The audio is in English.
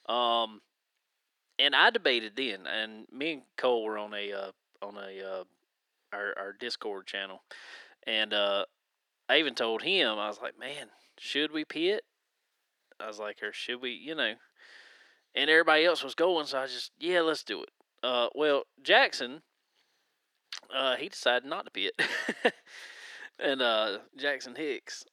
um and i debated then and me and cole were on a uh on a uh our, our Discord channel and uh I even told him, I was like, Man, should we pit? I was like, or should we, you know? And everybody else was going, so I was just, yeah, let's do it. Uh well, Jackson, uh, he decided not to pit. and uh Jackson Hicks.